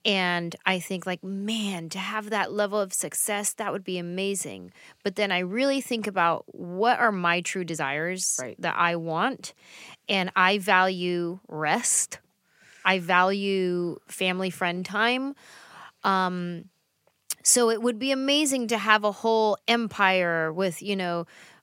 And I think, like, man, to have that level of success, that would be amazing. But then I really think about what are my true desires right. that I want. And I value rest, I value family friend time. Um, so it would be amazing to have a whole empire with, you know,